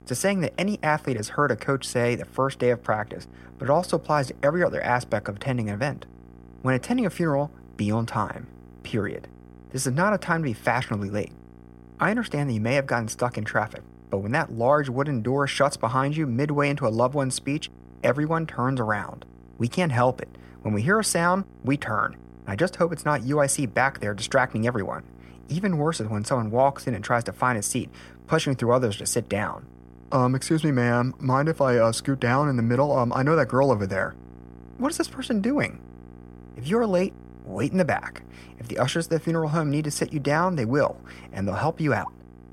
a saying that any athlete has heard a coach say the first day of practice, but it also applies to every other aspect of attending an event. When attending a funeral, be on time, period. This is not a time to be fashionably late. I understand that you may have gotten stuck in traffic, but when that large wooden door shuts behind you midway into a loved one's speech, everyone turns around. We can't help it. When we hear a sound, we turn. I just hope it's not UIC back there distracting everyone. Even worse is when someone walks in and tries to find a seat, pushing through others to sit down. Um, excuse me, ma'am. Mind if I uh, scoot down in the middle? Um, I know that girl over there. What is this person doing? If you are late, wait in the back. If the ushers at the funeral home need to sit you down, they will, and they'll help you out.